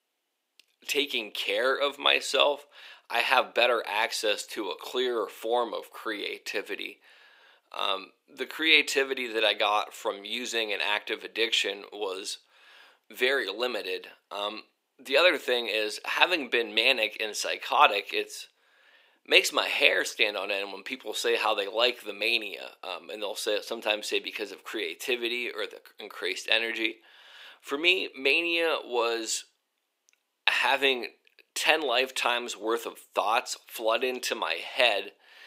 taking care of myself, I have better access to a clearer form of creativity. Um, the creativity that I got from using an active addiction was very limited. Um, the other thing is having been manic and psychotic. It's makes my hair stand on end. When people say how they like the mania, um, and they'll say sometimes say because of creativity or the increased energy. For me, mania was having. 10 lifetimes worth of thoughts flood into my head